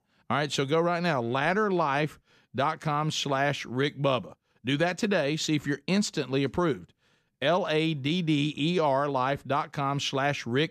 All right, so go right now, ladderlife.com slash Bubba. Do that today. See if you're instantly approved. L-A-D-D-E-R life.com slash